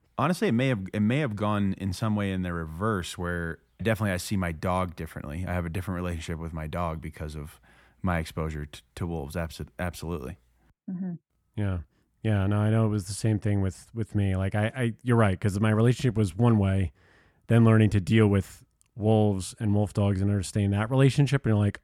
Honestly, it may, have, it may have gone in some way in the reverse where definitely I see my dog differently. I have a different relationship with my dog because of my exposure to, to wolves. Absolutely. Mm-hmm. Yeah. Yeah. No, I know it was the same thing with, with me. Like, I, I you're right. Because my relationship was one way, then learning to deal with wolves and wolf dogs and understanding that relationship. And you're like,